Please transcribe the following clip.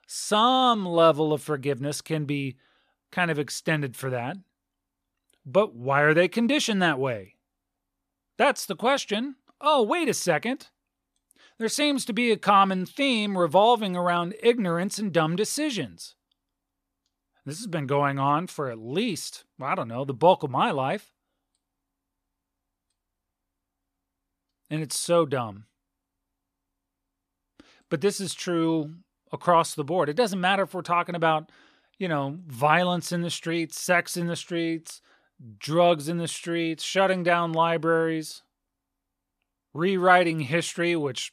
some level of forgiveness can be kind of extended for that. But why are they conditioned that way? That's the question. Oh, wait a second. There seems to be a common theme revolving around ignorance and dumb decisions. This has been going on for at least, I don't know, the bulk of my life. And it's so dumb. But this is true across the board. It doesn't matter if we're talking about, you know, violence in the streets, sex in the streets, drugs in the streets, shutting down libraries, rewriting history, which